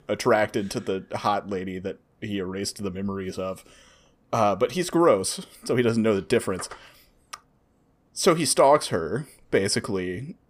attracted to the hot lady that he erased the memories of uh, but he's gross so he doesn't know the difference so he stalks her basically